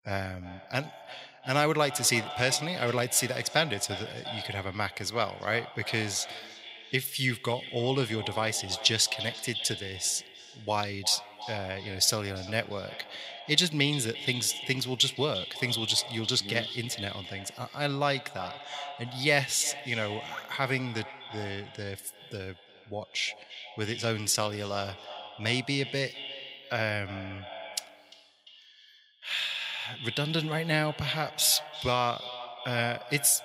and and I would like to see that personally, I would like to see that expanded so that you could have a Mac as well, right? Because if you've got all of your devices just connected to this wide, uh, you know, cellular network, it just means that things things will just work. Things will just you'll just yeah. get internet on things. I, I like that. And yes, you know, having the the the the watch with its own cellular may be a bit um, redundant right now, perhaps, but. Uh, it's